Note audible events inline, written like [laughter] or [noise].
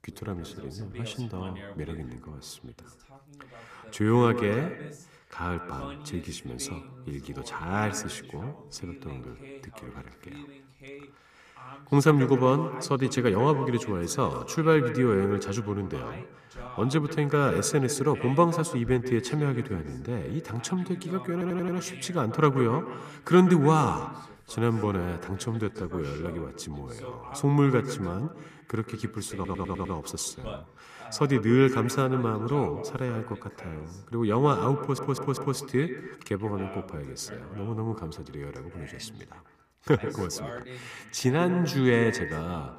귀뚜라미 소리는 훨씬 더 매력 있는 것 같습니다. 조용하게 가을밤 즐기시면서 일기도 잘 쓰시고 새벽도양도 듣기를 바랄게요. 0365번 서디 제가 영화 보기를 좋아해서 출발 비디오 여행을 자주 보는데요. 언제부터인가 SNS로 본방 사수 이벤트에 참여하게 되었는데 이 당첨되기가 꽤나 쉽지가 않더라고요. 그런데 와 지난번에 당첨됐다고 연락이 왔지 뭐예요. 속물 같지만 그렇게 기쁠 수가 없었어요. 서디 늘 감사하는 마음으로 살아야 할것 같아요. 그리고 영화 아웃포스트 개봉하면 꼭 봐야겠어요. 너무너무 감사드려요. 라고 보내주셨습니다. [laughs] 고맙습니다. 지난주에 제가